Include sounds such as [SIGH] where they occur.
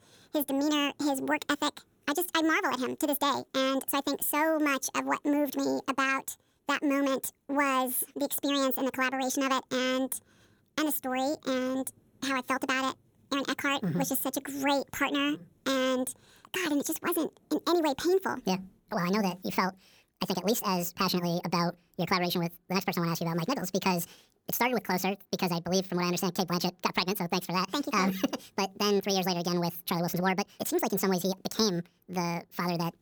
his demeanor his work ethic i just i marvel at him to this day and so i think so much of what moved me about that moment was the experience and the collaboration of it and and the story and how i felt about it aaron eckhart mm-hmm. was just such a great partner and God, and it just wasn't in any way painful. yeah well, I know that you felt, I think at least as passionately about your collaboration with the next person I want to ask you about Mike Nichols because it started with closer because I believe from what I understand Kate Blanchett got pregnant so thanks for that. Thank you um, [LAUGHS] But then three years later again with Charlie Wilson's war, but it seems like in some ways he became the father that,